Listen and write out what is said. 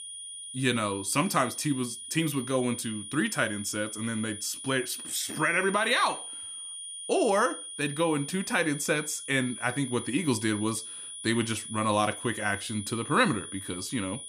you know, sometimes teams teams would go into three tight end sets, and then they'd split sp- spread everybody out, or they'd go in two tight end sets. And I think what the Eagles did was they would just run a lot of quick action to the perimeter because you know